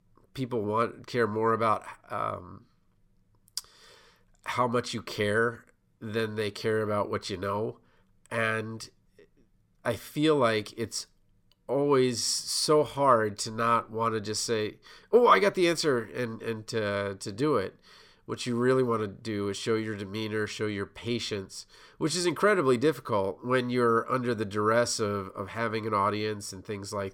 people want care more about um, how much you care than they care about what you know. And I feel like it's always so hard to not want to just say, Oh, I got the answer and, and to to do it. What you really want to do is show your demeanor, show your patience, which is incredibly difficult when you're under the duress of, of having an audience and things